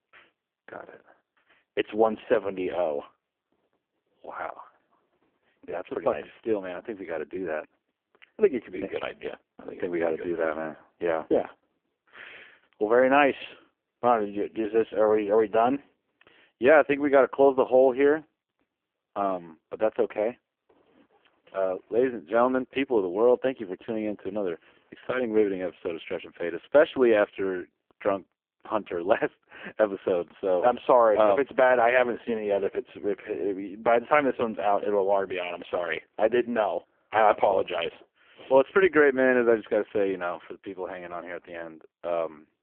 Got it. It's one seventy zero. Wow. Yeah, that's, that's pretty a nice. steal, man, I think we got to do that. I think it could be a good idea. I think we, we got to do idea. that, man. Yeah. Yeah. Well, very nice. Is this are we are we done? Yeah, I think we got to close the hole here, um but that's okay. Uh, ladies and gentlemen, people of the world, thank you for tuning in to another exciting, riveting episode of Stretch and Fade, especially after Drunk Hunter last episode. So I'm sorry uh, if it's bad. I haven't seen it yet. If it's if it, by the time this one's out, it'll already be out. I'm sorry. I didn't know. I apologize. Well, well it's pretty great, man. As I just got to say, you know, for the people hanging on here at the end. um